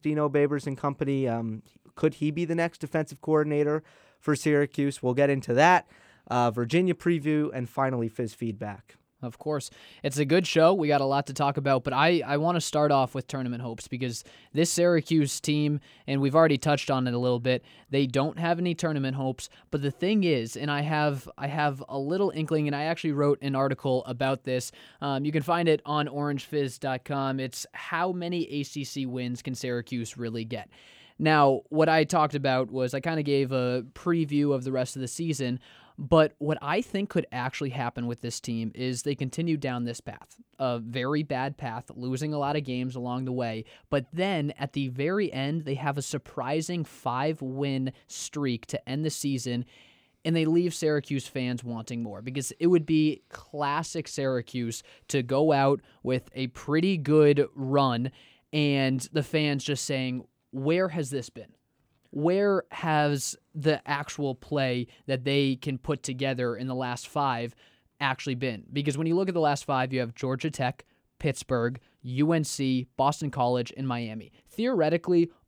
Dino Babers and company. Um, could he be the next defensive coordinator for Syracuse? We'll get into that. Uh, Virginia preview, and finally, Fizz feedback of course it's a good show we got a lot to talk about but i, I want to start off with tournament hopes because this syracuse team and we've already touched on it a little bit they don't have any tournament hopes but the thing is and i have i have a little inkling and i actually wrote an article about this um, you can find it on orangefizz.com it's how many acc wins can syracuse really get now what i talked about was i kind of gave a preview of the rest of the season but what I think could actually happen with this team is they continue down this path, a very bad path, losing a lot of games along the way. But then at the very end, they have a surprising five win streak to end the season, and they leave Syracuse fans wanting more. Because it would be classic Syracuse to go out with a pretty good run and the fans just saying, Where has this been? Where has the actual play that they can put together in the last five actually been? because when you look at the last five, you have Georgia Tech, Pittsburgh, UNC, Boston College, and Miami. Theoretically,